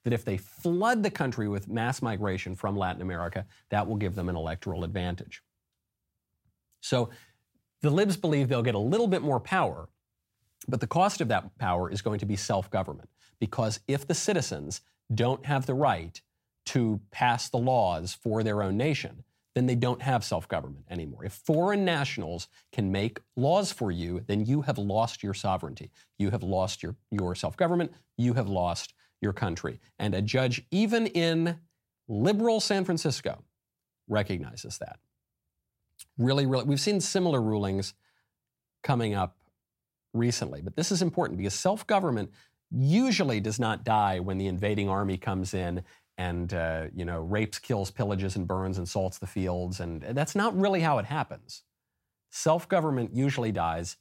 that if they flood the country with mass migration from Latin America, that will give them an electoral advantage. So, the Libs believe they'll get a little bit more power. But the cost of that power is going to be self government. Because if the citizens don't have the right to pass the laws for their own nation, then they don't have self government anymore. If foreign nationals can make laws for you, then you have lost your sovereignty. You have lost your, your self government. You have lost your country. And a judge, even in liberal San Francisco, recognizes that. Really, really, we've seen similar rulings coming up. Recently, but this is important because self government usually does not die when the invading army comes in and, uh, you know, rapes, kills, pillages, and burns and salts the fields. And that's not really how it happens. Self government usually dies